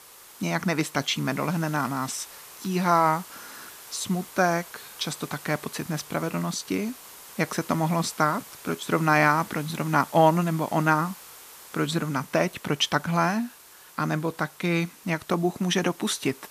nějak nevystačíme, dolehne na nás tíha, smutek, často také pocit nespravedlnosti. Jak se to mohlo stát? Proč zrovna já? Proč zrovna on nebo ona? Proč zrovna teď? Proč takhle? A nebo taky, jak to Bůh může dopustit?